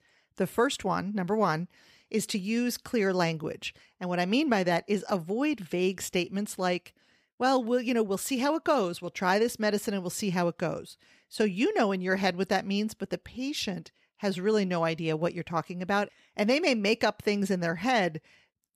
The first one, number 1, is to use clear language. And what I mean by that is avoid vague statements like, well, we we'll, you know, we'll see how it goes. We'll try this medicine and we'll see how it goes. So you know in your head what that means, but the patient has really no idea what you're talking about, and they may make up things in their head